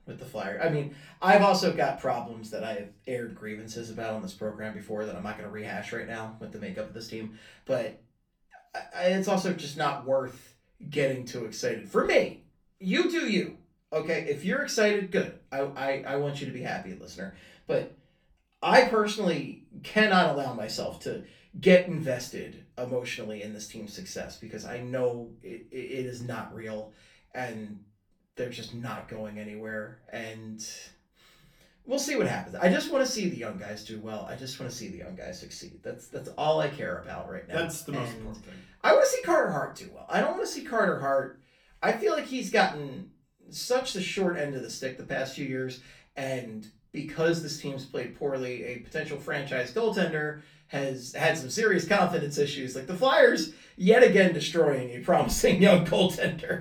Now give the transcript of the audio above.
with the flyer. I mean, I've also got problems that I have aired grievances about on this program before that I'm not going to rehash right now with the makeup of this team. But it's also just not worth getting too excited for me. You do you. Okay. If you're excited, good. I, I, I want you to be happy, listener. But. I personally cannot allow myself to get invested emotionally in this team's success because I know it it is not real and they're just not going anywhere and we'll see what happens. I just want to see the young guys do well. I just want to see the young guys succeed. That's that's all I care about right now. That's the most and important thing. I want to see Carter Hart do well. I don't want to see Carter Hart. I feel like he's gotten such the short end of the stick the past few years and because this team's played poorly, a potential franchise goaltender has had some serious confidence issues. Like the Flyers, yet again destroying a promising young goaltender.